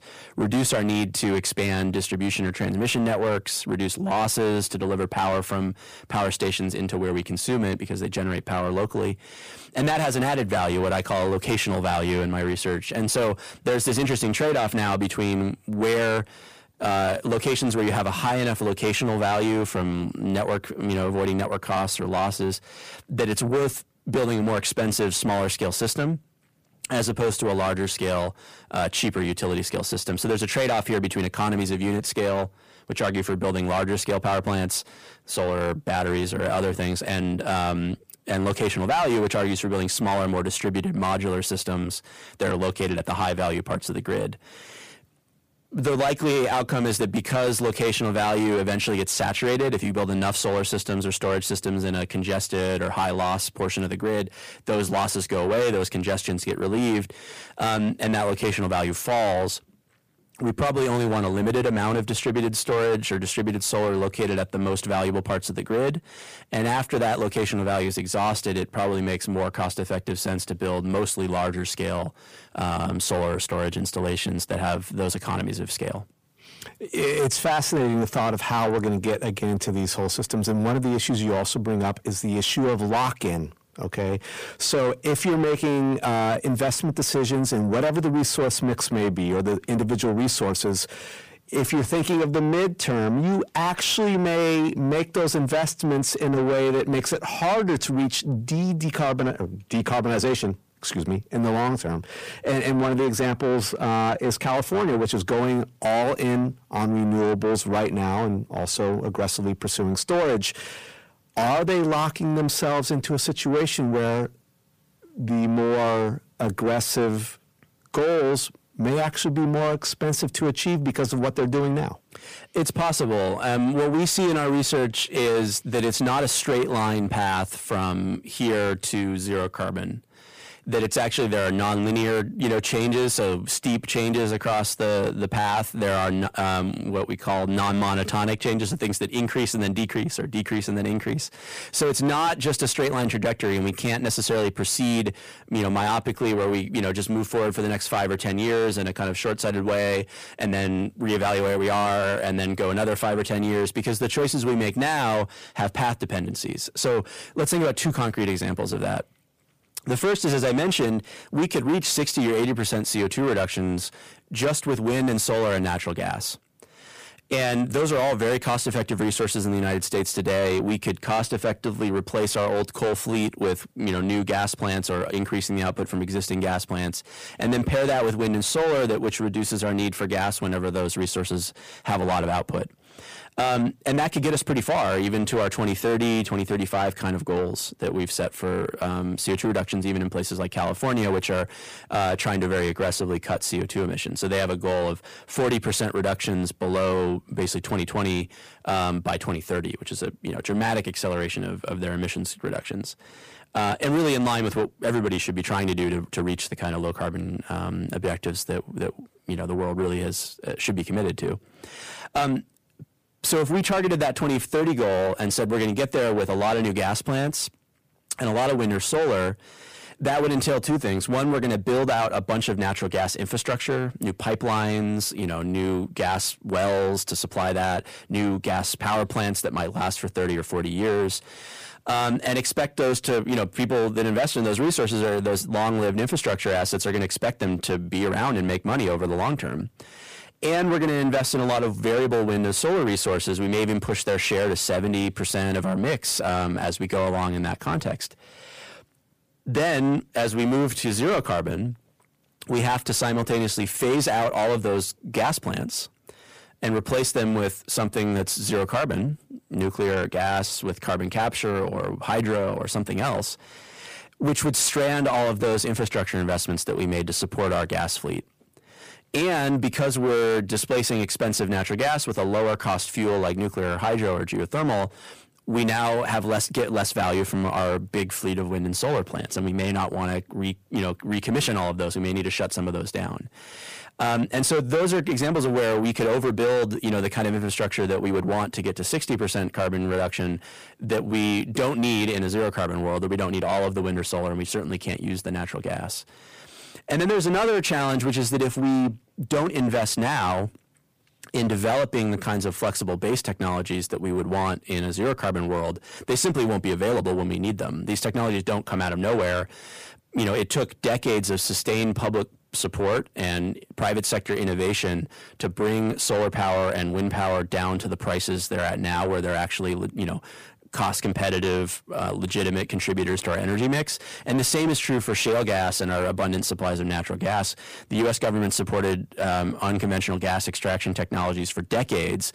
reduce our need to expand distribution or transmission networks, reduce losses to deliver power from power stations into where we consume it because they generate power locally. And that has an added value, what I call a locational value in my research. And so, there's this interesting trade off now between where uh, locations where you have a high enough locational value from network, you know, avoiding network costs or losses, that it's worth building a more expensive, smaller scale system, as opposed to a larger scale, uh, cheaper utility scale system. So there's a trade-off here between economies of unit scale, which argue for building larger scale power plants, solar batteries, or other things, and um, and locational value, which argues for building smaller, more distributed, modular systems that are located at the high value parts of the grid. The likely outcome is that because locational value eventually gets saturated, if you build enough solar systems or storage systems in a congested or high loss portion of the grid, those losses go away, those congestions get relieved, um, and that locational value falls. We probably only want a limited amount of distributed storage or distributed solar located at the most valuable parts of the grid. And after that locational value is exhausted, it probably makes more cost effective sense to build mostly larger scale um, solar storage installations that have those economies of scale. It's fascinating the thought of how we're going to get again to these whole systems. And one of the issues you also bring up is the issue of lock in okay so if you're making uh, investment decisions in whatever the resource mix may be or the individual resources if you're thinking of the midterm you actually may make those investments in a way that makes it harder to reach or decarbonization excuse me in the long term and, and one of the examples uh, is california which is going all in on renewables right now and also aggressively pursuing storage are they locking themselves into a situation where the more aggressive goals may actually be more expensive to achieve because of what they're doing now? It's possible. Um, what we see in our research is that it's not a straight line path from here to zero carbon that it's actually there are nonlinear you know, changes, so steep changes across the, the path. There are um, what we call non-monotonic changes, the so things that increase and then decrease or decrease and then increase. So it's not just a straight-line trajectory, and we can't necessarily proceed you know, myopically where we you know just move forward for the next five or ten years in a kind of short-sighted way and then reevaluate where we are and then go another five or ten years because the choices we make now have path dependencies. So let's think about two concrete examples of that. The first is, as I mentioned, we could reach 60 or 80% CO2 reductions just with wind and solar and natural gas. And those are all very cost effective resources in the United States today. We could cost effectively replace our old coal fleet with you know, new gas plants or increasing the output from existing gas plants, and then pair that with wind and solar, that, which reduces our need for gas whenever those resources have a lot of output. Um, and that could get us pretty far even to our 2030 2035 kind of goals that we've set for um, co2 reductions even in places like California which are uh, trying to very aggressively cut co2 emissions so they have a goal of 40 percent reductions below basically 2020 um, by 2030 which is a you know dramatic acceleration of, of their emissions reductions uh, and really in line with what everybody should be trying to do to, to reach the kind of low carbon um, objectives that that you know the world really has uh, should be committed to um, so if we targeted that 2030 goal and said we're going to get there with a lot of new gas plants and a lot of wind or solar that would entail two things one we're going to build out a bunch of natural gas infrastructure, new pipelines you know new gas wells to supply that new gas power plants that might last for 30 or 40 years um, and expect those to you know people that invest in those resources or those long-lived infrastructure assets are going to expect them to be around and make money over the long term. And we're going to invest in a lot of variable wind and solar resources. We may even push their share to 70% of our mix um, as we go along in that context. Then, as we move to zero carbon, we have to simultaneously phase out all of those gas plants and replace them with something that's zero carbon, nuclear, gas with carbon capture, or hydro, or something else, which would strand all of those infrastructure investments that we made to support our gas fleet. And because we're displacing expensive natural gas with a lower cost fuel like nuclear or hydro or geothermal, we now have less get less value from our big fleet of wind and solar plants. And we may not want to re you know, recommission all of those. We may need to shut some of those down. Um, and so those are examples of where we could overbuild you know, the kind of infrastructure that we would want to get to 60% carbon reduction that we don't need in a zero carbon world, that we don't need all of the wind or solar, and we certainly can't use the natural gas. And then there's another challenge, which is that if we don't invest now in developing the kinds of flexible base technologies that we would want in a zero carbon world they simply won't be available when we need them these technologies don't come out of nowhere you know it took decades of sustained public support and private sector innovation to bring solar power and wind power down to the prices they're at now where they're actually you know cost-competitive uh, legitimate contributors to our energy mix and the same is true for shale gas and our abundant supplies of natural gas the u.s government supported um, unconventional gas extraction technologies for decades